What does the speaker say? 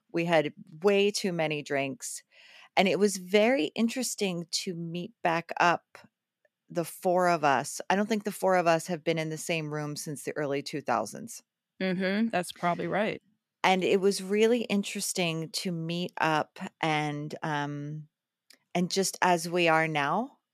We had way too many drinks, and it was very interesting to meet back up the four of us. I don't think the four of us have been in the same room since the early two thousands. Mm-hmm. That's probably right. And it was really interesting to meet up and um, and just as we are now.